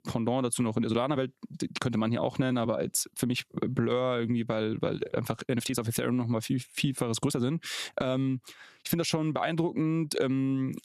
Pendant dazu noch in der Solana-Welt. Die könnte man hier auch nennen, aber als für mich Blur irgendwie, weil, weil einfach NFTs auf Ethereum noch mal viel, vielfaches größer sind. Ähm, ich finde das schon beeindruckend. Ähm,